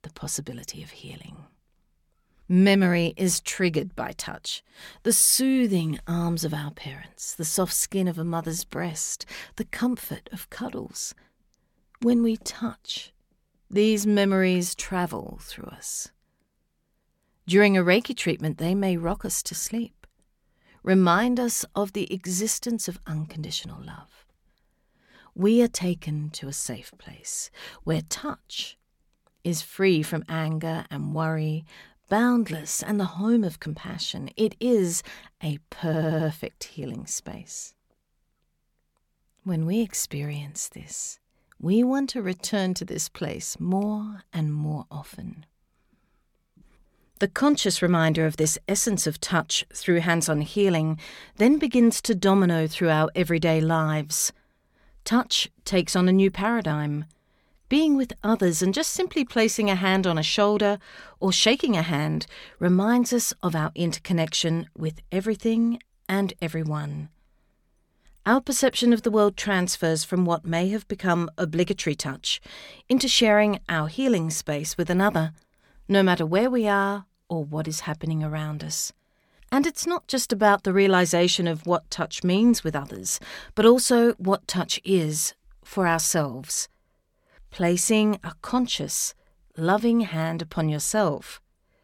the possibility of healing. Memory is triggered by touch. The soothing arms of our parents, the soft skin of a mother's breast, the comfort of cuddles. When we touch, these memories travel through us. During a Reiki treatment, they may rock us to sleep, remind us of the existence of unconditional love. We are taken to a safe place where touch is free from anger and worry, boundless and the home of compassion. It is a perfect healing space. When we experience this, we want to return to this place more and more often. The conscious reminder of this essence of touch through hands on healing then begins to domino through our everyday lives. Touch takes on a new paradigm. Being with others and just simply placing a hand on a shoulder or shaking a hand reminds us of our interconnection with everything and everyone. Our perception of the world transfers from what may have become obligatory touch into sharing our healing space with another, no matter where we are or what is happening around us. And it's not just about the realization of what touch means with others, but also what touch is for ourselves. Placing a conscious, loving hand upon yourself